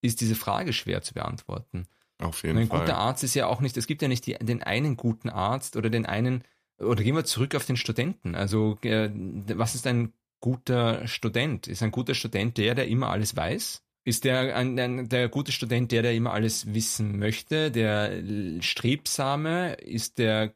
ist diese Frage schwer zu beantworten. Auf jeden Und ein Fall. Ein guter Arzt ist ja auch nicht, es gibt ja nicht die, den einen guten Arzt oder den einen, oder gehen wir zurück auf den Studenten. Also, was ist ein guter Student? Ist ein guter Student der, der immer alles weiß? Ist der, ein, ein, der gute Student, der, der immer alles wissen möchte? Der strebsame, ist der